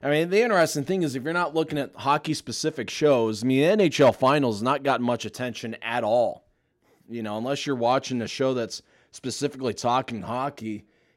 I mean the interesting thing is if you're not looking at hockey specific shows I mean, the NHL finals have not gotten much attention at all you know unless you're watching a show that's specifically talking hockey